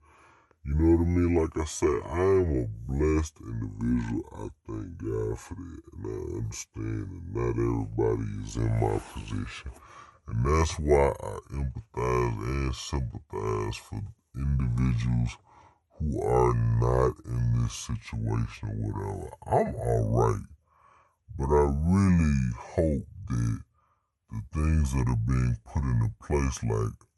You know what I mean? Like I said, I am a blessed individual. I thank God for that. And I understand that not everybody is in my position. And that's why I empathize and sympathize for individuals who are not in this situation or whatever. I'm all right. But I really hope that the things that are being put into place, like